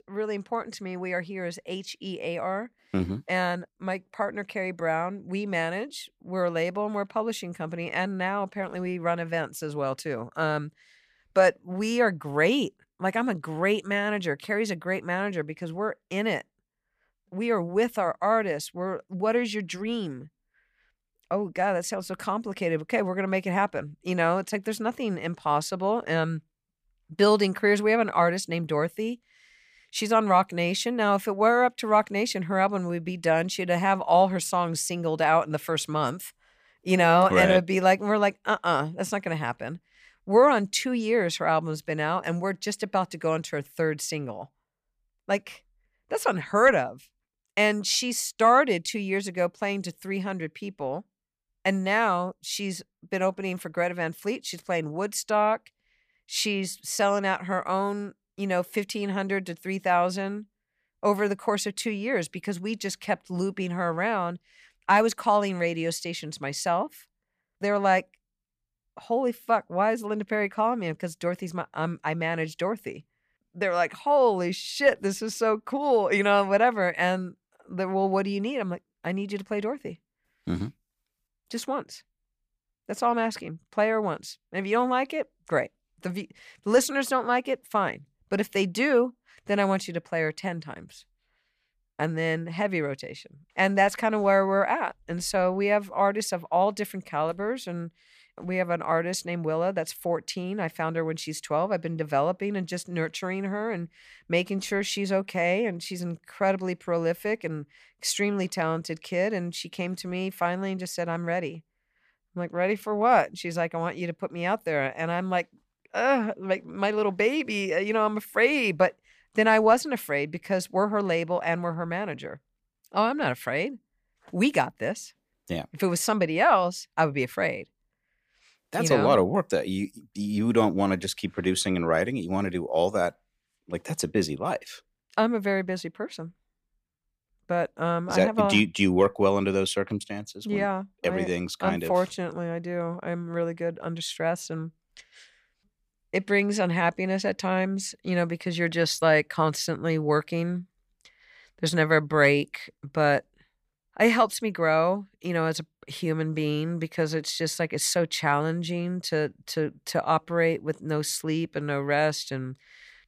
really important to me. We are here as H E A R. Mm-hmm. And my partner, Carrie Brown, we manage, we're a label, and we're a publishing company. And now apparently we run events as well, too. Um, but we are great. Like I'm a great manager. Carrie's a great manager because we're in it. We are with our artists. We're what is your dream? Oh god, that sounds so complicated. Okay, we're going to make it happen. You know, it's like there's nothing impossible. Um building careers. We have an artist named Dorothy. She's on Rock Nation. Now, if it were up to Rock Nation, her album would be done. She'd have all her songs singled out in the first month. You know, right. and it would be like we're like, "Uh-uh, that's not going to happen." We're on 2 years her album's been out and we're just about to go into her third single. Like that's unheard of. And she started 2 years ago playing to 300 people and now she's been opening for Greta Van Fleet she's playing Woodstock she's selling out her own you know 1500 to 3000 over the course of 2 years because we just kept looping her around i was calling radio stations myself they're like holy fuck why is Linda Perry calling me cuz Dorothy's my I'm, i manage Dorothy they're like holy shit this is so cool you know whatever and they are well what do you need i'm like i need you to play Dorothy mm-hmm just once. That's all I'm asking. Play her once. And if you don't like it, great. The, v- the listeners don't like it, fine. But if they do, then I want you to play her ten times and then heavy rotation and that's kind of where we're at and so we have artists of all different calibers and we have an artist named Willa that's 14 i found her when she's 12 i've been developing and just nurturing her and making sure she's okay and she's incredibly prolific and extremely talented kid and she came to me finally and just said i'm ready i'm like ready for what and she's like i want you to put me out there and i'm like uh like my little baby you know i'm afraid but then I wasn't afraid because we're her label and we're her manager. Oh, I'm not afraid. We got this. Yeah. If it was somebody else, I would be afraid. That's you know? a lot of work that you you don't want to just keep producing and writing. You want to do all that. Like that's a busy life. I'm a very busy person. But um, that, I have do, all, you, do you work well under those circumstances? Yeah. Everything's I, kind unfortunately, of. Unfortunately, I do. I'm really good under stress and. It brings unhappiness at times, you know, because you're just like constantly working. There's never a break, but it helps me grow, you know, as a human being because it's just like it's so challenging to to, to operate with no sleep and no rest and